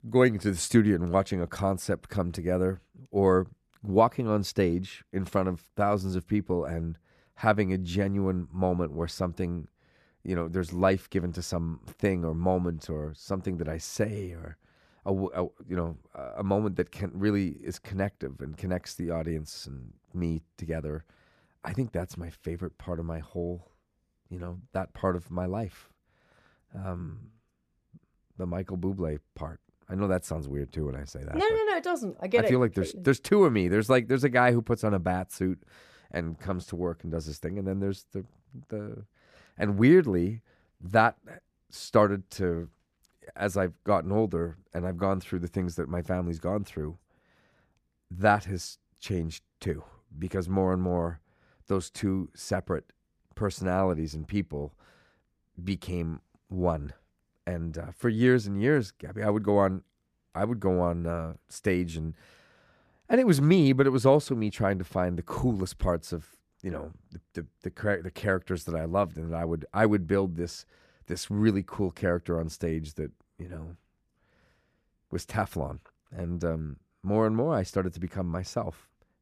going to the studio and watching a concept come together or walking on stage in front of thousands of people and having a genuine moment where something you know there's life given to some thing or moment or something that i say or a, a, you know a moment that can really is connective and connects the audience and me together i think that's my favorite part of my whole you know that part of my life um, the Michael Bublé part. I know that sounds weird too when I say that. No, no, no, it doesn't. I get it. I feel it. like there's there's two of me. There's like there's a guy who puts on a bat suit and comes to work and does his thing, and then there's the the, and weirdly that started to, as I've gotten older and I've gone through the things that my family's gone through, that has changed too because more and more those two separate personalities and people became. One, and uh, for years and years, Gabby, I would go on, I would go on uh, stage, and and it was me, but it was also me trying to find the coolest parts of you know the the, the the characters that I loved, and I would I would build this this really cool character on stage that you know was Teflon, and um, more and more I started to become myself,